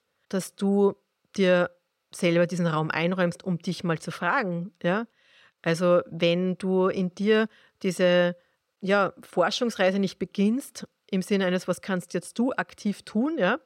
dass du dir selber diesen Raum einräumst, um dich mal zu fragen. Ja? Also wenn du in dir diese ja, Forschungsreise nicht beginnst im Sinne eines Was kannst jetzt du aktiv tun? Ja,